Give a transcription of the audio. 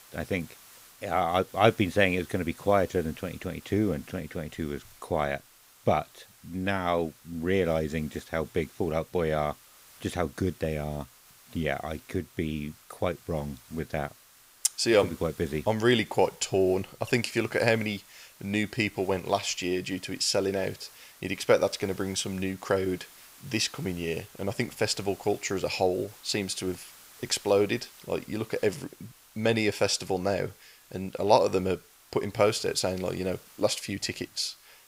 i think I, i've i been saying it's going to be quieter than 2022 and 2022 was quiet but now realizing just how big fallout boy are just how good they are yeah i could be quite wrong with that See, I'm, be quite busy. I'm really quite torn. I think if you look at how many new people went last year due to it selling out, you'd expect that's going to bring some new crowd this coming year. And I think festival culture as a whole seems to have exploded. Like you look at every, many a festival now and a lot of them are putting posts out saying like, you know, last few tickets